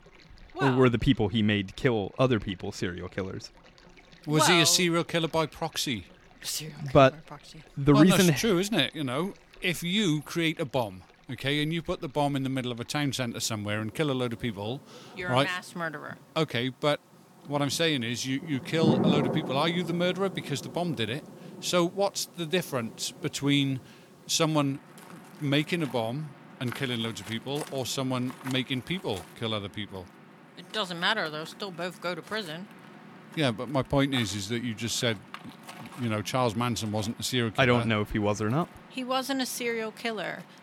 or were the people he made kill other people serial killers? Was well, he a serial killer by proxy? A serial killer but by proxy. The well, reason that's true, isn't it? You know, if you create a bomb okay and you put the bomb in the middle of a town center somewhere and kill a load of people you're right? a mass murderer okay but what i'm saying is you, you kill a load of people are you the murderer because the bomb did it so what's the difference between someone making a bomb and killing loads of people or someone making people kill other people. it doesn't matter they'll still both go to prison yeah but my point is is that you just said you know charles manson wasn't a serial killer. i don't know if he was or not he wasn't a serial killer